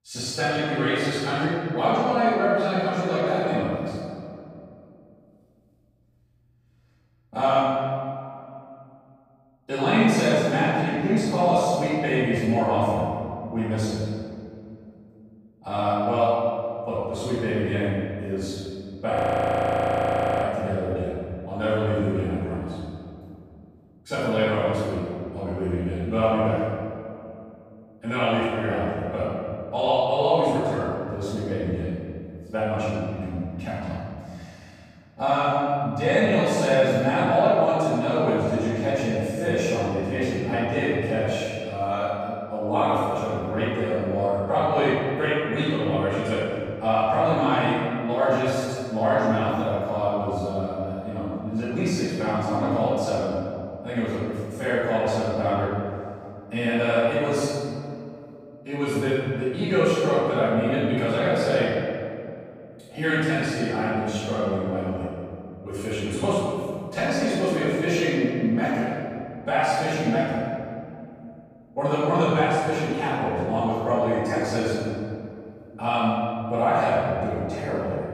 systemically racist country? Why would you want to represent a country like that in the Olympics? Um, elaine says matt can you please call us sweet babies more often we miss it uh, well look the sweet baby gang is back together again i'll never leave you again i promise except for later on this week i'll be leaving again but i'll be back and then i'll leave periodically but i'll, I'll, I'll always return to the sweet baby gang it's that much you, you can count on um, Daniel says, "Matt, all I want to know is, did you catch any fish on vacation? I did catch uh, a lot of fish. I had a great day on the water. Probably great week on the water, I should say. Uh, probably my largest largemouth that I caught was, uh, you know, is at least six pounds. I'm going to call it seven. I think it was a, a fair to call it a seven pounder. And uh, it was, it was the the ego stroke that I needed because I got to say." Here in Tennessee, I've been struggling mightily with fishing. It's supposed to be, Tennessee is supposed to be a fishing Mecca, bass fishing Mecca. One of the, one of the bass fishing capitals along with probably Texas and, um, but I have been doing terrible here